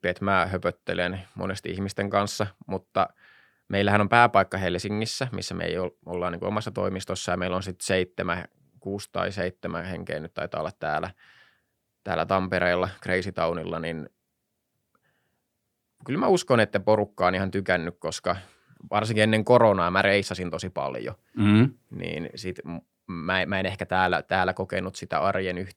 että mä höpöttelen monesti ihmisten kanssa. Mutta meillähän on pääpaikka Helsingissä, missä me ei ole, ollaan niin omassa toimistossa. Ja meillä on sitten seitsemän, kuusi tai seitsemän henkeä nyt taitaa olla täällä. Täällä Tampereella, Crazy Townilla, niin kyllä mä uskon, että porukka on ihan tykännyt, koska varsinkin ennen koronaa mä reissasin tosi paljon. Mm. Niin sitten mä, en ehkä täällä, täällä, kokenut sitä arjen